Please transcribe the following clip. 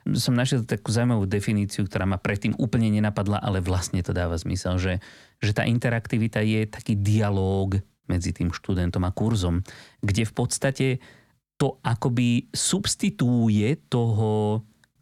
som našiel takú zaujímavú definíciu, ktorá ma predtým úplne nenapadla, ale vlastne to dáva zmysel, že, že tá interaktivita je taký dialog medzi tým študentom a kurzom, kde v podstate to akoby substituuje toho